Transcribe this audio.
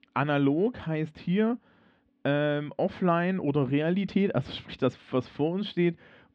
analog heißt hier ähm, Offline oder Realität, also sprich das, was vor uns steht,